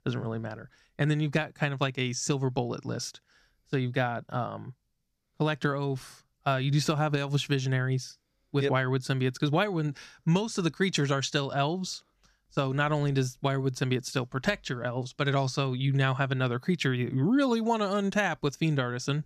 doesn't really matter. And then you've got kind of like a silver bullet list. So you've got um, Collector Oath. Uh, you do still have Elvish Visionaries with yep. Wirewood Symbiotes because Wirewood most of the creatures are still elves. So not only does Wirewood Symbiote still protect your elves, but it also you now have another creature you really want to untap with Fiend Artisan.